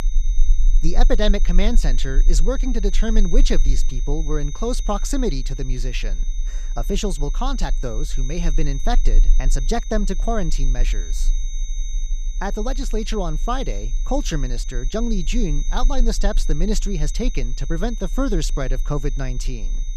The Epidemic Command Center is working to determine which of these people were in close proximity to the musician. Officials will contact those who may have been infected and subject them to quarantine measures. At the legislature on Friday, Culture Minister Zheng Li Jun outlined the steps the ministry has taken to prevent the further spread of COVID 19.